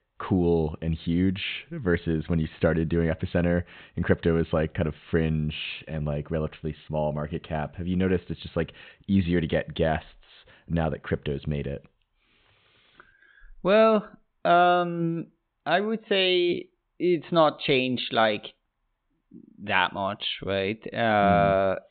cool and huge versus when you started doing epicenter and crypto is like kind of fringe and like relatively small market cap have you noticed it's just like easier to get guests now that crypto's made it well um i would say it's not changed like that much right uh mm.